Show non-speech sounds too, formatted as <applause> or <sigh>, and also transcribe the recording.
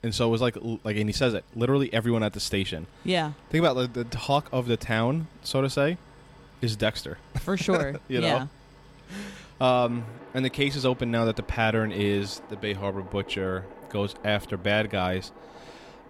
and so it was like like, and he says it literally. Everyone at the station, yeah, think about like, the talk of the town, so to say, is Dexter for sure. <laughs> you know, yeah. um, and the case is open now that the pattern is the Bay Harbor Butcher goes after bad guys.